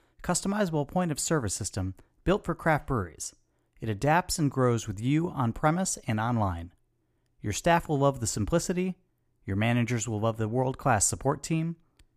customizable point of service system built for craft breweries. It adapts and grows with you on premise and online. Your staff will love the simplicity, your managers will love the world class support team,